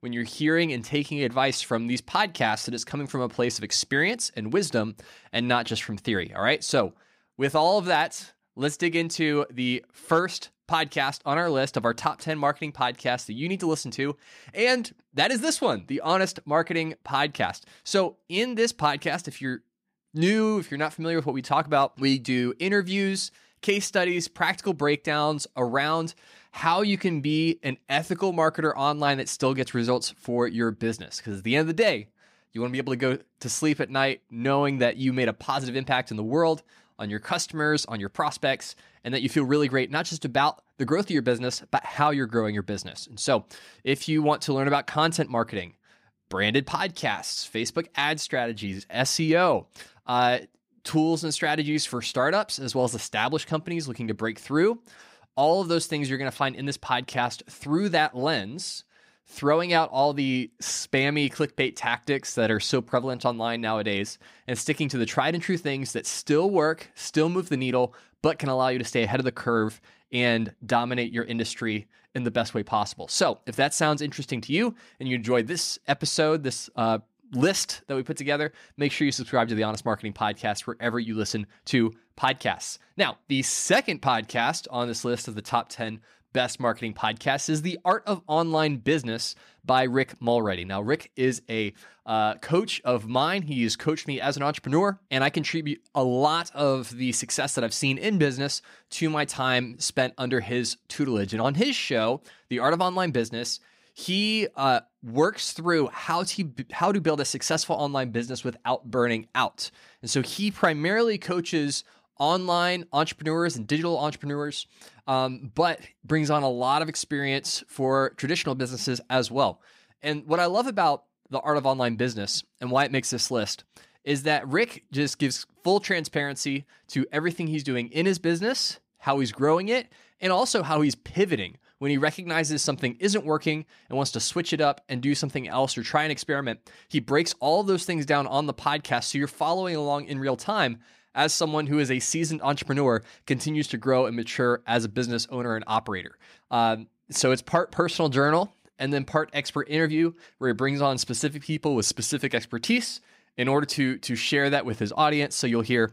you're hearing and taking advice from these podcasts that it's coming from a place of experience and wisdom and not just from theory. All right. So, with all of that, let's dig into the first podcast on our list of our top 10 marketing podcasts that you need to listen to. And that is this one, the Honest Marketing Podcast. So, in this podcast, if you're new, if you're not familiar with what we talk about, we do interviews. Case studies, practical breakdowns around how you can be an ethical marketer online that still gets results for your business. Because at the end of the day, you want to be able to go to sleep at night knowing that you made a positive impact in the world, on your customers, on your prospects, and that you feel really great, not just about the growth of your business, but how you're growing your business. And so if you want to learn about content marketing, branded podcasts, Facebook ad strategies, SEO, uh, Tools and strategies for startups as well as established companies looking to break through. All of those things you're gonna find in this podcast through that lens, throwing out all the spammy clickbait tactics that are so prevalent online nowadays, and sticking to the tried and true things that still work, still move the needle, but can allow you to stay ahead of the curve and dominate your industry in the best way possible. So if that sounds interesting to you and you enjoy this episode, this uh List that we put together, make sure you subscribe to the Honest Marketing Podcast wherever you listen to podcasts. Now, the second podcast on this list of the top ten best marketing podcasts is the Art of Online Business by Rick Mulready. Now Rick is a uh, coach of mine. He's coached me as an entrepreneur, and I contribute a lot of the success that I've seen in business to my time spent under his tutelage. And on his show, the Art of Online Business, he uh, works through how to, how to build a successful online business without burning out. And so he primarily coaches online entrepreneurs and digital entrepreneurs, um, but brings on a lot of experience for traditional businesses as well. And what I love about the art of online business and why it makes this list is that Rick just gives full transparency to everything he's doing in his business. How he's growing it, and also how he's pivoting when he recognizes something isn't working and wants to switch it up and do something else or try an experiment. He breaks all of those things down on the podcast. So you're following along in real time as someone who is a seasoned entrepreneur continues to grow and mature as a business owner and operator. Um, so it's part personal journal and then part expert interview where he brings on specific people with specific expertise in order to, to share that with his audience. So you'll hear,